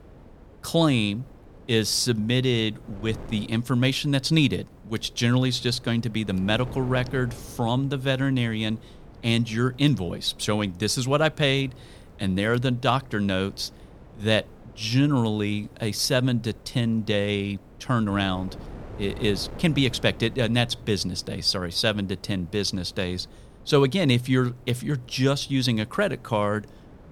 claim is submitted with the information that's needed, which generally is just going to be the medical record from the veterinarian and your invoice showing this is what I paid, and there are the doctor notes that generally a seven to ten day turnaround is can be expected, and that's business days. Sorry, seven to ten business days. So again, if you're if you're just using a credit card,